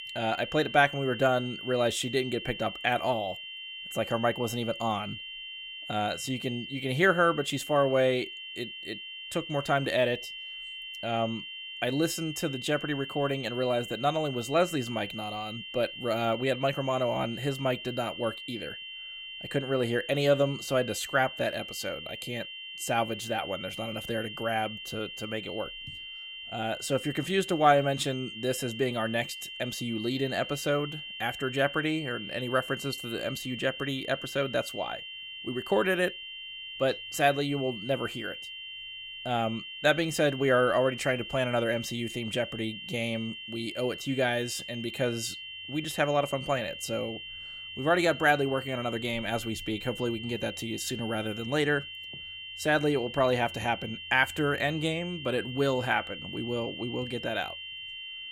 Uh, I played it back when we were done. Realized she didn't get picked up at all. It's like her mic wasn't even on. Uh, so you can you can hear her, but she's far away. It it took more time to edit. Um, I listened to the Jeopardy recording and realized that not only was Leslie's mic not on, but uh, we had Mike Romano on. His mic did not work either. I couldn't really hear any of them, so I had to scrap that episode. I can't salvage that one. There's not enough there to grab to to make it work. Uh, so, if you're confused to why I mentioned this as being our next MCU lead in episode after Jeopardy or any references to the MCU Jeopardy episode, that's why. We recorded it, but sadly, you will never hear it. Um, that being said, we are already trying to plan another MCU themed Jeopardy game. We owe it to you guys, and because we just have a lot of fun playing it. So, we've already got Bradley working on another game as we speak. Hopefully, we can get that to you sooner rather than later. Sadly, it will probably have to happen after Endgame, but it will happen. We will we will get that out.